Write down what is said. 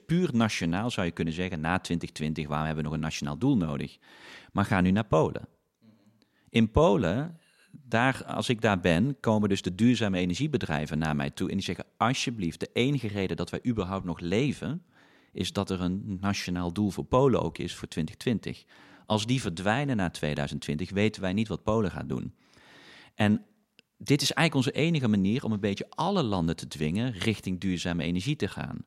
puur nationaal zou je kunnen zeggen: na 2020, waarom hebben we nog een nationaal doel nodig? Maar ga nu naar Polen. In Polen, daar, als ik daar ben, komen dus de duurzame energiebedrijven naar mij toe. En die zeggen: Alsjeblieft, de enige reden dat wij überhaupt nog leven. Is dat er een nationaal doel voor Polen ook is voor 2020? Als die verdwijnen na 2020, weten wij niet wat Polen gaat doen. En dit is eigenlijk onze enige manier om een beetje alle landen te dwingen richting duurzame energie te gaan.